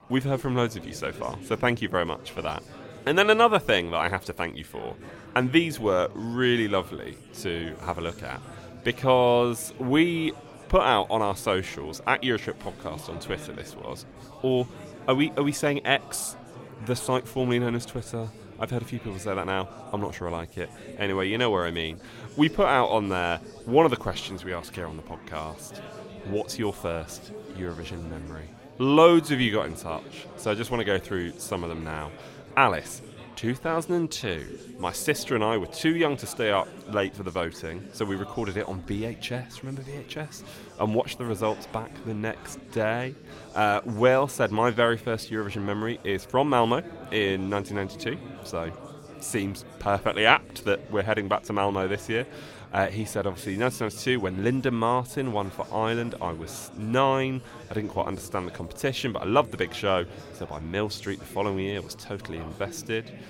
We've heard from loads of you so far, so thank you very much for that. And then another thing that I have to thank you for, and these were really lovely to have a look at, because we put out on our socials at Eurotrip Podcast on Twitter this was, or are we are we saying X, the site formerly known as Twitter? I've heard a few people say that now. I'm not sure I like it. Anyway, you know where I mean. We put out on there one of the questions we ask here on the podcast: what's your first Eurovision memory? Loads of you got in touch, so I just want to go through some of them now. Alice, 2002, my sister and I were too young to stay up late for the voting, so we recorded it on VHS. Remember VHS? And watched the results back the next day. Uh, Will said, My very first Eurovision memory is from Malmo in 1992. So. Seems perfectly apt that we're heading back to Malmo this year," uh, he said. Obviously, 1992, when Linda Martin won for Ireland, I was nine. I didn't quite understand the competition, but I loved the big show. So by Mill Street, the following year, I was totally invested.